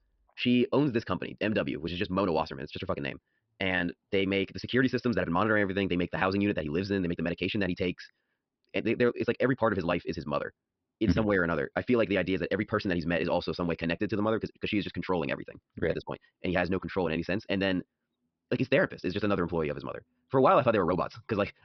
she owns this company, MW, which is just Mona Wasserman. It's just her fucking name. And they make the security systems that have been monitoring everything. They make the housing unit that he lives in. They make the medication that he takes. And they they it's like every part of his life is his mother. In mm-hmm. some way or another, I feel like the idea is that every person that he's met is also some way connected to the mother because because she is just controlling everything right. at this point, and he has no control in any sense. And then, like his therapist is just another employee of his mother. For a while, I thought they were robots because like